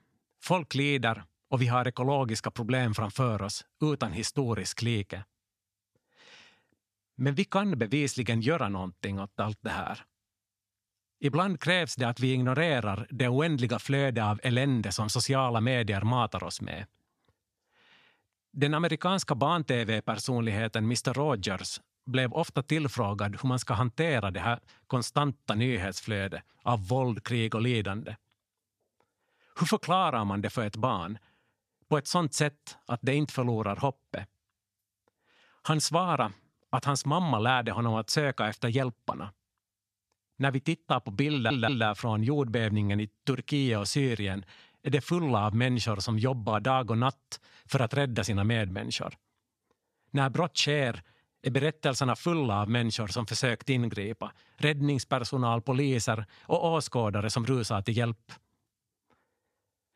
Folk lider och vi har ekologiska problem framför oss utan historisk like. Men vi kan bevisligen göra någonting åt allt det här. Ibland krävs det att vi ignorerar det oändliga flöde av elände som sociala medier matar oss med. Den amerikanska barn-tv-personligheten Mr Rogers blev ofta tillfrågad hur man ska hantera det här konstanta nyhetsflödet av våld, krig och lidande. Hur förklarar man det för ett barn på ett sådant sätt att det inte förlorar hoppet? Han svarade att hans mamma lärde honom att söka efter hjälparna. När vi tittar på bilder från jordbävningen i Turkiet och Syrien är det fulla av människor som jobbar dag och natt för att rädda sina medmänniskor. När brott sker är berättelserna fulla av människor som försökt ingripa, räddningspersonal, poliser och åskådare som rusar till hjälp.